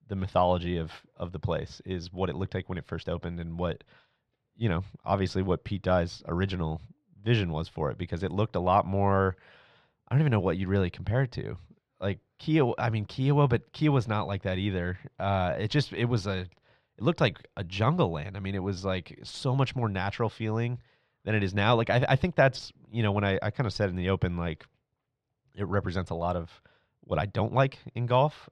the mythology of of the place is what it looked like when it first opened and what you know, obviously what Pete Dye's original vision was for it because it looked a lot more I don't even know what you'd really compare it to, like Kia. I mean, Kiowa, but Kia was not like that either. Uh, it just it was a. It looked like a jungle land. I mean, it was like so much more natural feeling than it is now. Like I, I think that's you know when I I kind of said in the open like, it represents a lot of what I don't like in golf,